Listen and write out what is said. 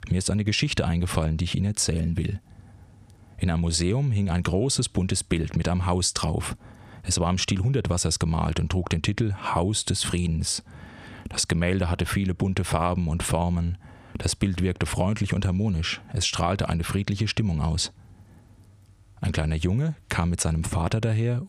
Mir ist eine Geschichte eingefallen, die ich Ihnen erzählen will. In einem Museum hing ein großes, buntes Bild mit einem Haus drauf. Es war im Stil Hundertwassers gemalt und trug den Titel Haus des Friedens. Das Gemälde hatte viele bunte Farben und Formen, das Bild wirkte freundlich und harmonisch, es strahlte eine friedliche Stimmung aus. Ein kleiner Junge kam mit seinem Vater daher